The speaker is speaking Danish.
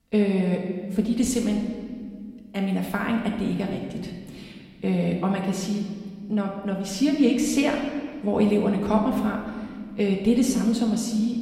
fordi det simpelthen er min erfaring, at det ikke er rigtigt. Øh, og man kan sige, når, når vi siger, at vi ikke ser, hvor eleverne kommer fra, øh, det er det samme som at sige,